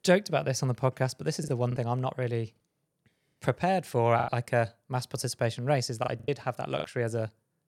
Joked about this on the podcast, but this is the one thing I'm not really prepared for at like a mass participation race is that I did have that luxury as a